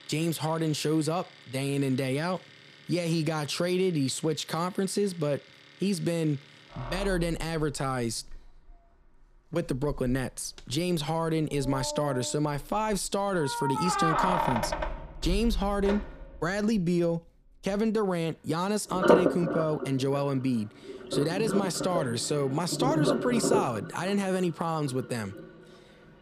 James Harden shows up day in and day out. Yeah, he got traded. He switched conferences, but he's been better than advertised. With the Brooklyn Nets. James Harden is my starter. So my five starters for the Eastern Conference. James Harden. Bradley Beal. Kevin Durant. Giannis Antetokounmpo. And Joel Embiid. So that is my starter. So my starters are pretty solid. I didn't have any problems with them.